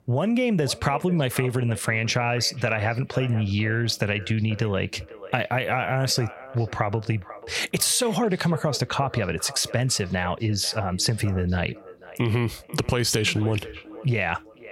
one game that's probably my favorite in the franchise that i haven't played in years that i do need to like i i, I honestly will probably it's so hard to come across a copy of it it's expensive now is um symphony of the night mm-hmm. the playstation one yeah. yeah